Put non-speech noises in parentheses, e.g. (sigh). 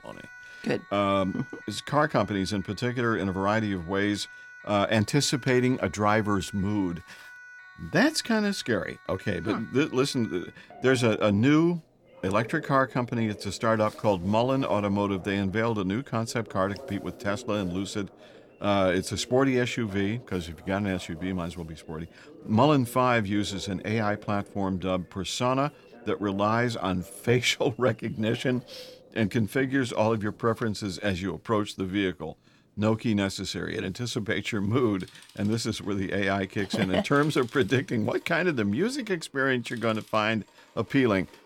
Good. Um, (laughs) car companies in particular, in a variety of ways, uh, anticipating a driver's mood. That's kind of scary, okay? But huh. th- listen, there's a, a new electric car company, it's a startup called Mullen Automotive. They unveiled a new concept car to compete with Tesla and Lucid. Uh, it's a sporty suv because if you've got an suv it might as well be sporty mullen 5 uses an ai platform dubbed persona that relies on facial recognition and configures all of your preferences as you approach the vehicle no key necessary it anticipates your mood and this is where the ai kicks in in terms of predicting what kind of the music experience you're going to find appealing so